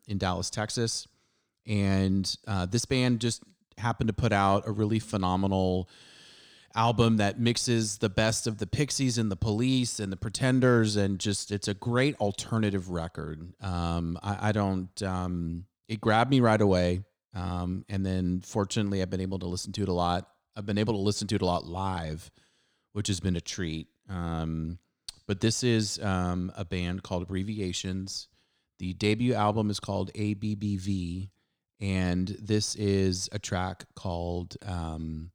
in Dallas, Texas, and uh, this band just happened to put out a really phenomenal. Album that mixes the best of the pixies and the police and the pretenders, and just it's a great alternative record. Um, I, I don't, um, it grabbed me right away. Um, and then fortunately, I've been able to listen to it a lot. I've been able to listen to it a lot live, which has been a treat. Um, but this is, um, a band called Abbreviations. The debut album is called ABBV, and this is a track called, um,